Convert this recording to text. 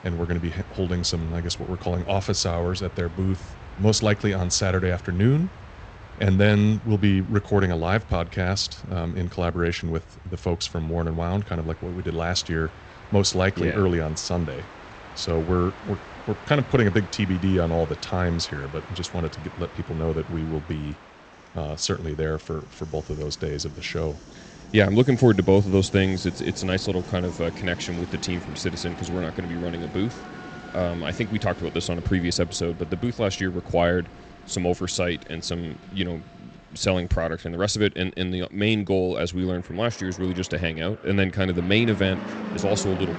and we're going to be h- holding some, I guess what we're calling office hours at their booth, most likely on Saturday afternoon. And then we'll be recording a live podcast um, in collaboration with the folks from worn and wound kind of like what we did last year, most likely yeah. early on Sunday. So we're, we're, we're kind of putting a big TBD on all the times here, but just wanted to get, let people know that we will be uh certainly there for for both of those days of the show. Yeah, I'm looking forward to both of those things. It's it's a nice little kind of connection with the team from Citizen because we're not going to be running a booth. Um, I think we talked about this on a previous episode, but the booth last year required some oversight and some, you know, selling products and the rest of it. And, and the main goal, as we learned from last year, is really just to hang out. And then kind of the main event is also a little